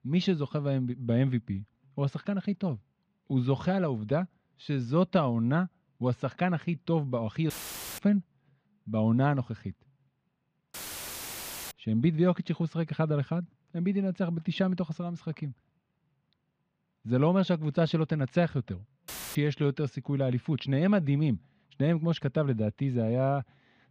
מי שזוכה ב-MVP הוא השחקן הכי טוב. הוא זוכה על העובדה שזאת העונה, הוא השחקן הכי טוב בה, הכי יוצא דופן, בעונה הנוכחית. שהם ביד ויוקיץ' ילכו לשחק אחד על אחד, הם ביט ינצח בתשעה מתוך עשרה משחקים. זה לא אומר שהקבוצה שלו תנצח יותר, שיש לו יותר סיכוי לאליפות. שניהם מדהימים. שניהם, כמו שכתב לדעתי, זה היה סף